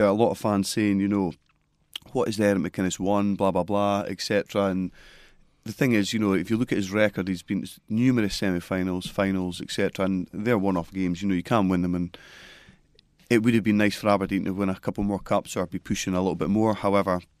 a lot of fans saying, you know. What is there at McInnes won, Blah blah blah, etc. And the thing is, you know, if you look at his record, he's been to numerous semi-finals, finals, etc. And they're one-off games. You know, you can win them, and it would have been nice for Aberdeen to win a couple more cups or be pushing a little bit more. However,